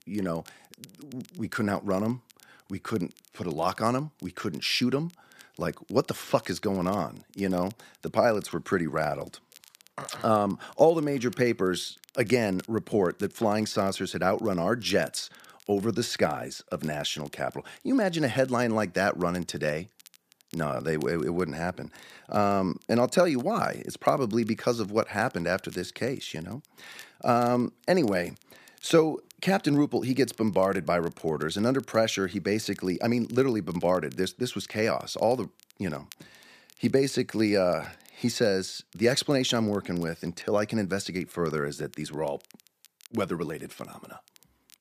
you know, we couldn't outrun them. We couldn't put a lock on them. We couldn't shoot them. Like, what the fuck is going on? You know, the pilots were pretty rattled. Um, all the major papers again report that flying saucers had outrun our jets over the skies of national capital. Can you imagine a headline like that running today? No, they it, it wouldn't happen. Um, and I'll tell you why. It's probably because of what happened after this case. You know. Um, anyway, so Captain Rupel he gets bombarded by reporters and under pressure he basically, I mean, literally bombarded. This this was chaos. All the you know, he basically. Uh, he says, the explanation I'm working with until I can investigate further is that these were all weather related phenomena.